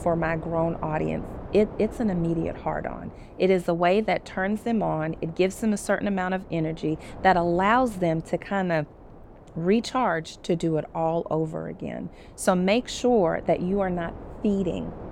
for my grown audience, it, it's an immediate hard on. It is a way that turns them on, it gives them a certain amount of energy that allows them to kind of recharge to do it all over again. So make sure that you are not feeding